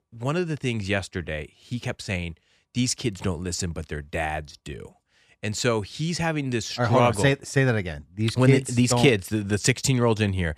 one of the things yesterday, he kept saying, These kids don't listen, but their dads do. And so he's having this struggle. Hold on, say, say that again. These kids they, these don't... kids, the sixteen year olds in here,